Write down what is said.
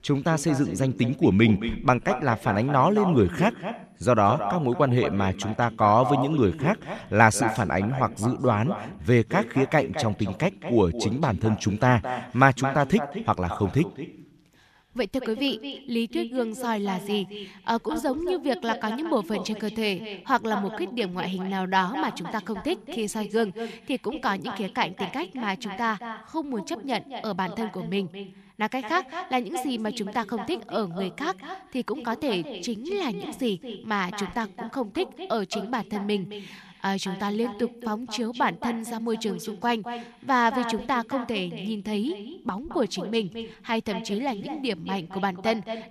chúng ta xây dựng danh tính của mình bằng cách là phản ánh nó lên người khác. Do đó, các mối quan hệ mà chúng ta có với những người khác là sự phản ánh hoặc dự đoán về các khía cạnh trong tính cách của chính bản thân chúng ta mà chúng ta thích hoặc là không thích vậy thưa quý vị lý thuyết gương soi là gì ờ, cũng giống như việc là có những bộ phận trên cơ thể hoặc là một khuyết điểm ngoại hình nào đó mà chúng ta không thích khi soi gương thì cũng có những khía cạnh tính cách mà chúng ta không muốn chấp nhận ở bản thân của mình nói cách khác là những gì mà chúng ta không thích ở người khác thì cũng có thể chính là những gì mà chúng ta cũng không thích ở chính bản thân mình ờ, chúng ta liên tục phóng chiếu bản thân ra môi trường xung quanh và vì chúng ta không thể nhìn thấy bóng của chính mình hay thậm chí là những điểm mạnh của bản thân